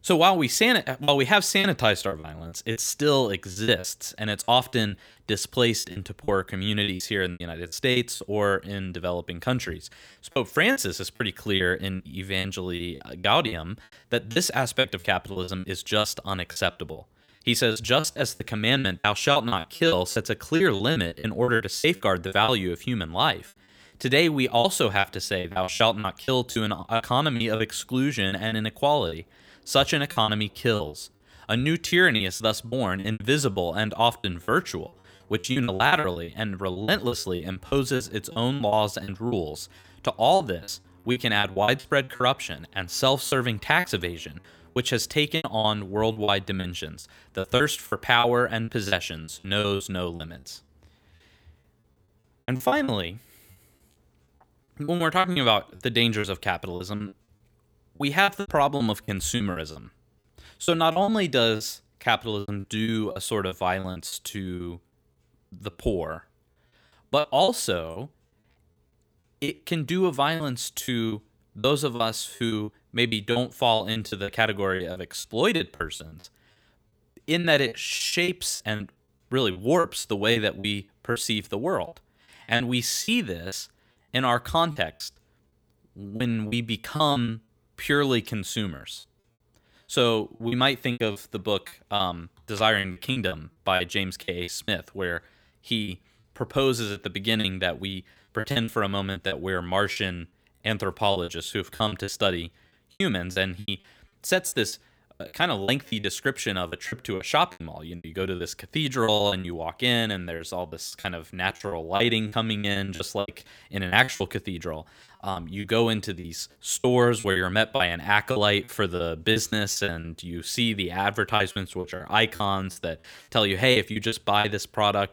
So, while we, sanit- while we have sanitized our violence, it still exists, and it's often displaced into poorer communities here in the United States or in developing countries. So Pope Francis is pretty clear in Evangelii Gaudium that this aspect of capitalism is just unacceptable. He says, just as the commandment, thou shalt not kill, sets a clear limit in order to safeguard the value of human life, today we also have to say, thou shalt not kill, to an economy of exclusion and inequality. Such an economy kills. A new tyranny is thus born, invisible and often virtual, which unilaterally and relentlessly imposes its own laws and rules. To all this, we can add widespread corruption and self serving tax evasion, which has taken on worldwide dimensions. The thirst for power and possessions knows no limits. And finally, when we're talking about the dangers of capitalism, we have the problem of consumerism. So, not only does capitalism do a sort of violence to the poor, but also it can do a violence to those of us who maybe don't fall into the category of exploited persons, in that it shapes and really warps the way that we perceive the world. And we see this in our context when we become. Purely consumers. So we might think of the book um, Desiring the Kingdom by James K.A. Smith, where he proposes at the beginning that we pretend for a moment that we're Martian anthropologists who have come to study humans. And he sets this. A kind of lengthy description of a trip to a shopping mall. You know, you go to this cathedral and you walk in, and there's all this kind of natural lighting coming in, just like in an actual cathedral. Um, you go into these stores where you're met by an acolyte for the business and you see the advertisements, which are icons that tell you, hey, if you just buy this